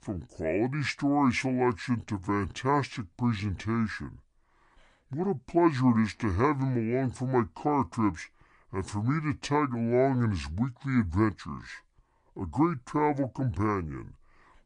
quality story selection to fantastic presentation. What a pleasure it is to have him along for my car trips and for me to tag along in his weekly adventures. A great travel companion.